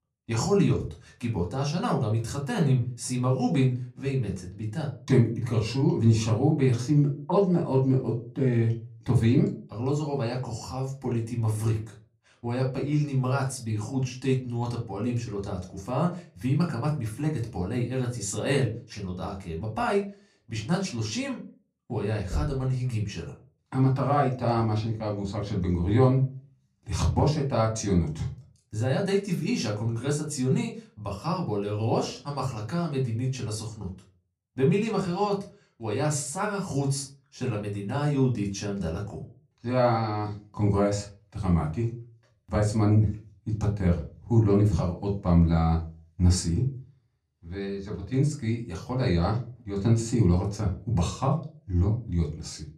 יכול להיות, כי באותה השנה הוא גם התחתן עם סימה רובין ועם עצת ביתה. שהם התגרשו ונשארו ביחסים מאוד מאוד מאוד uh, טובים. ארלוזורוב היה כוכב פוליטי מבריק. הוא היה פעיל נמרץ באיחוד שתי תנועות הפועלים של אותה התקופה, ועם הקמת מפלגת פועלי ארץ ישראל, שנודעה כמפא"י, בשנת 30' הוא היה אחד המנהיגים שלה. המטרה הייתה, מה שנקרא במושג של בן גוריון, לכבוש את הציונות. זה היה די טבעי שהקונגרס הציוני בחר בו לראש המחלקה המדינית של הסוכנות. במילים אחרות, הוא היה שר החוץ של המדינה היהודית שעמדה לקום. זה היה קונגרס דרמטי, וייצמן התפטר, הוא לא נבחר עוד פעם לנשיא, וז'בוטינסקי יכול היה להיות הנשיא, הוא לא רצה, הוא בחר לא להיות